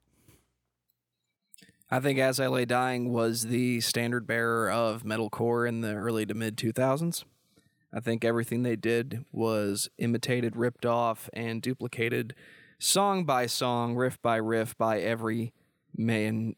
I think As I Lay Dying was the standard bearer of metalcore in the early to mid 2000s. I think everything they did was imitated, ripped off, and duplicated song by song, riff by riff by every, main,